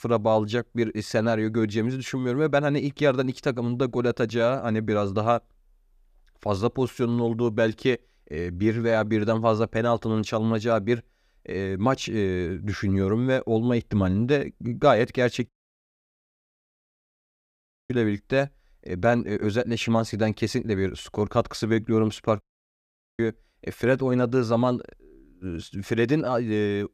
bağlayacak bir senaryo göreceğimizi düşünmüyorum. Ve ben hani ilk yarıdan iki takımın da gol atacağı hani biraz daha fazla pozisyonun olduğu belki bir veya birden fazla penaltının çalınacağı bir e, maç e, düşünüyorum ve olma ihtimalini de gayet gerçekçi dönüşüyle birlikte e, ben e, özetle Şimanski'den kesinlikle bir skor katkısı bekliyorum Süper çünkü e, Fred oynadığı zaman e, Fred'in e,